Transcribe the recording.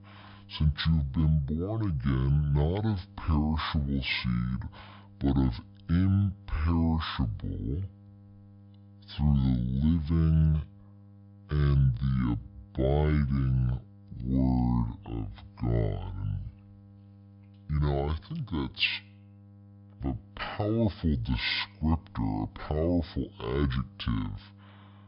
since you have been born again, not of perishable seed, but of imperishable through the living and the abiding word of God. And, you know, I think that's a powerful descriptor, a powerful adjective